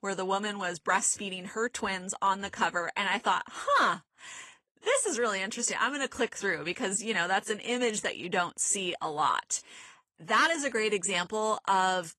where the woman was breastfeeding her twins on the cover and i thought huh this is really interesting. I'm going to click through because, you know, that's an image that you don't see a lot. That is a great example of